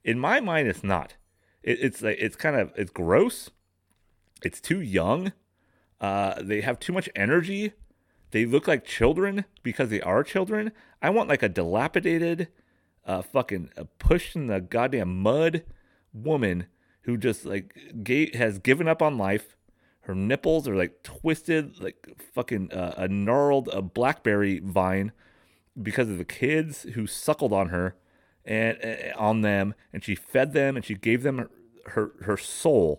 In my mind it's not. It, it's like, it's kind of it's gross. It's too young. Uh they have too much energy. They look like children because they are children. I want like a dilapidated uh, fucking uh, push in the goddamn mud woman who just like gave, has given up on life. Her nipples are like twisted like fucking uh, a gnarled a blackberry vine because of the kids who suckled on her and uh, on them. And she fed them and she gave them her, her, her soul